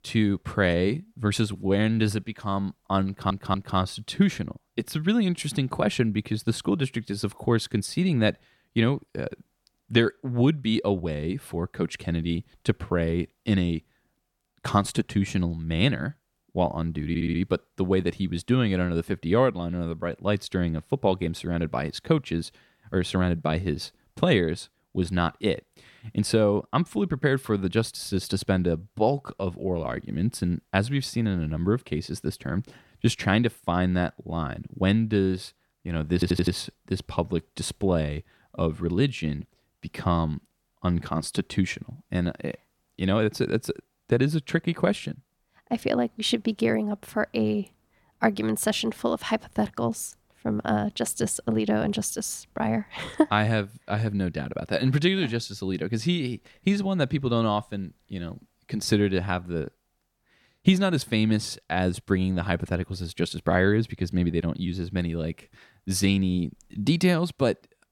to pray versus when does it become unconstitutional? It's a really interesting question because the school district is, of course, conceding that, you know, uh, there would be a way for Coach Kennedy to pray in a constitutional manner while on duty, but the way that he was doing it under the 50 yard line, under the bright lights during a football game surrounded by his coaches or surrounded by his players was not it. And so I'm fully prepared for the justices to spend a bulk of oral arguments and as we've seen in a number of cases this term just trying to find that line when does, you know, this this public display of religion become unconstitutional? And uh, you know, it's a, it's a, that is a tricky question. I feel like we should be gearing up for a argument session full of hypotheticals from uh, justice alito and justice breyer i have I have no doubt about that in particular justice alito because he he's one that people don't often you know consider to have the he's not as famous as bringing the hypotheticals as justice breyer is because maybe they don't use as many like zany details but